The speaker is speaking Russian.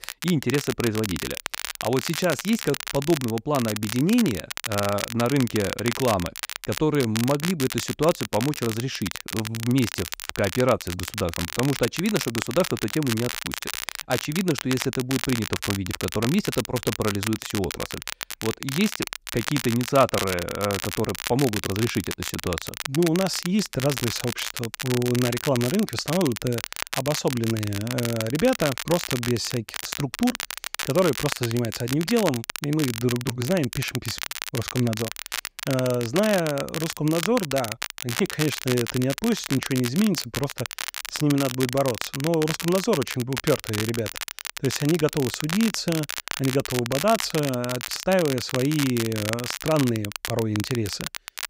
и интересы производителя. А вот сейчас есть как подобного плана объединения э, на рынке рекламы, которые могли бы эту ситуацию помочь разрешить вместе в кооперации с государством. Потому что очевидно, что государство эту тему не отпустит. Очевидно, что если это будет принято в том виде, в котором есть, это просто парализует всю отрасль. Вот есть какие-то инициаторы, которые помогут разрешить эту ситуацию? Ну, у нас есть разные сообщества на рекламном рынке. В основном это обособленные ребята, просто без всяких структур, которые просто занимаются одним делом. И мы друг друга знаем, пишем письма в Роскомнадзор. Зная Роскомнадзор, да, они, конечно, это не отпустят, ничего не изменится, просто с ними надо будет бороться. Но Роскомнадзор очень упертые ребята. То есть они готовы судиться, они готовы бодаться, отстаивая свои странные порой интересы.